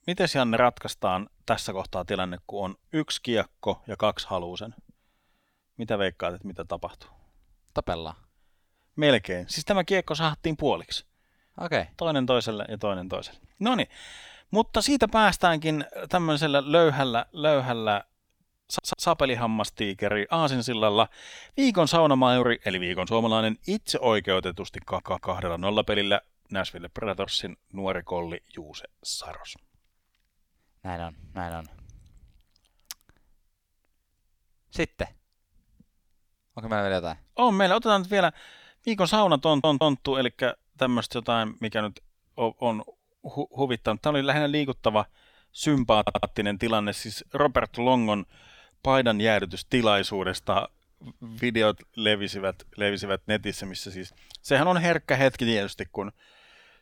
mitäs Janne ratkaistaan tässä kohtaa tilanne, kun on yksi kiekko ja kaksi halusen? Mitä veikkaat, että mitä tapahtuu? Tapellaan. Melkein. Siis tämä kiekko saattiin puoliksi. Okei. Okay. Toinen toiselle ja toinen toiselle. niin. Mutta siitä päästäänkin tämmöisellä löyhällä, löyhällä sapelihammastiikeri Aasinsillalla. Viikon saunamajuri, eli viikon suomalainen, itse oikeutetusti kahdella nollapelillä Nashville Predatorsin nuori kolli Juuse Saros. Näin on, näin on. Sitten. Onko meillä vielä jotain? On meillä. Otetaan nyt vielä viikon saunatonttu, eli tämmöistä jotain, mikä nyt on hu- huvittanut. Tämä oli lähinnä liikuttava, sympaattinen tilanne. Siis Robert Longon paidan jäädytystilaisuudesta videot levisivät, levisivät netissä, missä siis sehän on herkkä hetki tietysti, kun